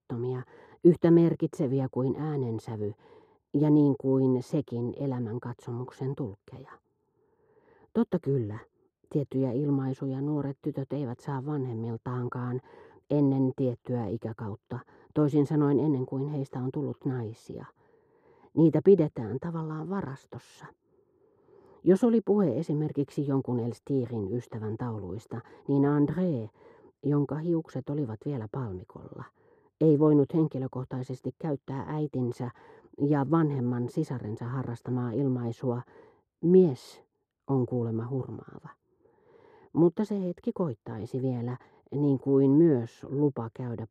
yhtä merkitseviä kuin äänensävy ja niin kuin sekin elämän katsomuksen tulkkeja. Totta kyllä. Tiettyjä ilmaisuja nuoret tytöt eivät saa vanhemmiltaankaan ennen tiettyä ikäkautta, toisin sanoen ennen kuin heistä on tullut naisia. Niitä pidetään tavallaan varastossa. Jos oli puhe esimerkiksi jonkun Elstirin ystävän tauluista, niin André, jonka hiukset olivat vielä palmikolla, ei voinut henkilökohtaisesti käyttää äitinsä ja vanhemman sisarensa harrastamaa ilmaisua, mies on kuulemma hurmaava mutta se hetki koittaisi vielä, niin kuin myös lupa käydä